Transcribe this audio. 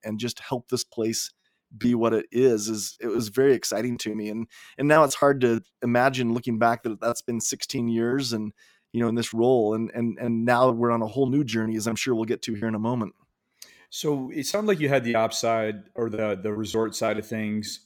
and just help this place be what it is, is it was very exciting to me, and and now it's hard to imagine looking back that that's been 16 years, and you know in this role, and and and now we're on a whole new journey, as I'm sure we'll get to here in a moment. So, it sounded like you had the op side or the, the resort side of things